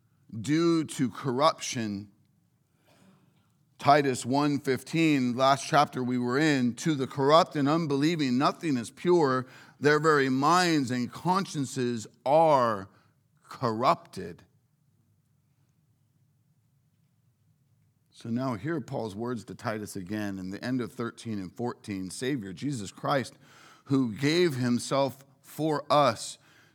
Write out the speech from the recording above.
due to corruption. Titus 1:15 last chapter we were in to the corrupt and unbelieving nothing is pure their very minds and consciences are corrupted So now hear Paul's words to Titus again in the end of 13 and 14 Savior Jesus Christ who gave himself for us